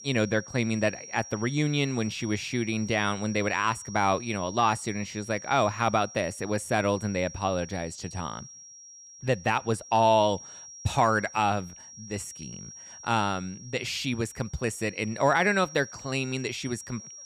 you know, they're claiming that at the reunion when she was shooting down when they would ask about you know a lawsuit and she was like, oh, how about this? It was settled and they apologized to Tom that that was all part of the scheme um, that she was complicit in. Or I don't know if they're claiming that she was.